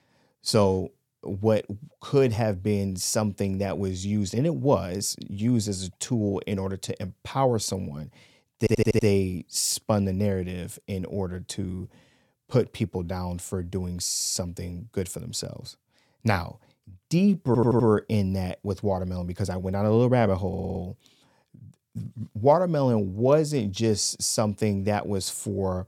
So what could have been something that was used and it was used as a tool in order to empower someone they spun the narrative in order to put people down for doing something good for themselves now deeper in that with watermelon because i went out on a little rabbit hole watermelon wasn't just something that was for